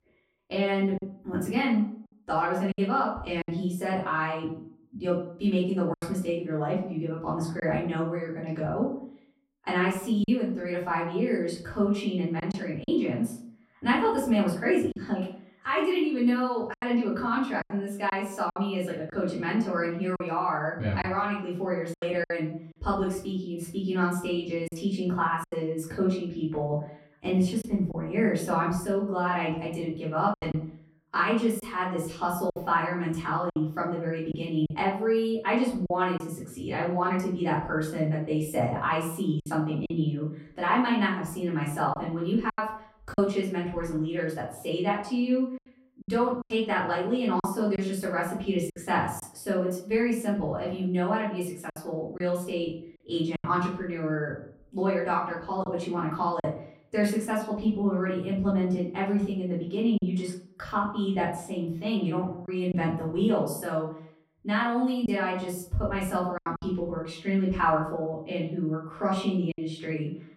And once again, thought I was going to give up. And he said, I, you'll be making the worst mistake of your life if you give up on this career. I know where you're going to go and i see you in three to five years coaching and mentoring agents and i thought this man was crazy like i didn't even know how to do a contract and this guy saw me as like a coach and mentor and here we are yeah. ironically four years later and public speaking speaking on stages teaching classes coaching people and it's just been four years so i'm so glad i, I didn't give up and I just had this hustle fire mentality from the very beginning. Every, I just wanted to succeed. I wanted to be that person that they said, I see something in you that I might not have seen in myself. And when you have coaches, mentors, and leaders that say that to you, don't take that lightly. And also, there's just a recipe to success. So it's very simple. If you know how to be a successful real estate agent, entrepreneur, lawyer, doctor, call it what you want to call it, there are successful people who have already implemented everything in the beginning. You just, Copy that same thing. You don't reinvent the wheel. So, not only did I just put myself around people who are extremely powerful and who are crushing the industry,